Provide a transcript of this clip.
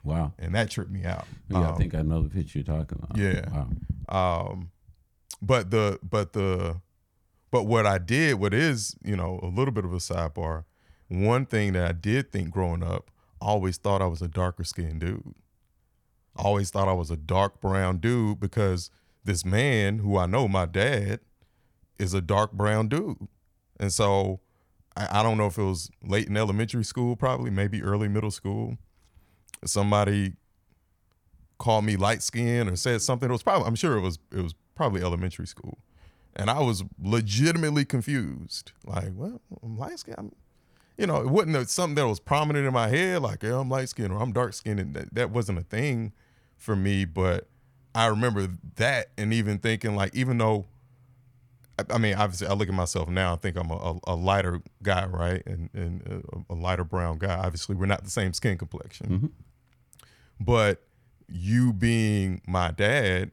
wow and that tripped me out yeah um, i think i know the picture you're talking about yeah wow. Um, but the but the but what i did what is you know a little bit of a sidebar one thing that i did think growing up I always thought i was a darker skinned dude I always thought i was a dark brown dude because this man who i know my dad is a dark brown dude and so I don't know if it was late in elementary school, probably maybe early middle school. Somebody called me light-skinned or said something. It was probably, I'm sure it was, it was probably elementary school. And I was legitimately confused. Like, well, I'm light-skinned. You know, it wasn't it was something that was prominent in my head. Like, yeah, I'm light-skinned or I'm dark-skinned. And that, that wasn't a thing for me. But I remember that and even thinking like, even though I mean, obviously, I look at myself now. I think I'm a, a lighter guy, right, and, and a lighter brown guy. Obviously, we're not the same skin complexion. Mm-hmm. But you being my dad